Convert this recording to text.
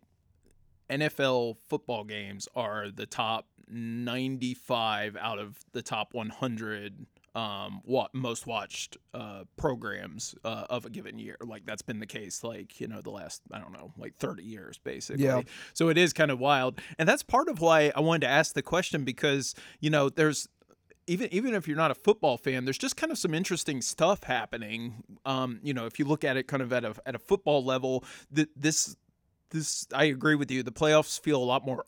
NFL football games are the top 95 out of the top 100 um what most watched uh programs uh of a given year like that's been the case like you know the last i don't know like 30 years basically yeah. so it is kind of wild and that's part of why i wanted to ask the question because you know there's even even if you're not a football fan there's just kind of some interesting stuff happening um you know if you look at it kind of at a at a football level that this this, I agree with you. The playoffs feel a lot more